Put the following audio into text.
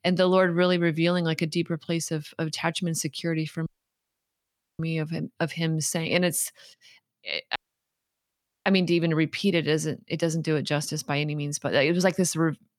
and the Lord really revealing like a deeper place of, of attachment and security for me of him, of him saying, and it's, I mean, to even repeat it isn't, it doesn't do it justice by any means, but it was like this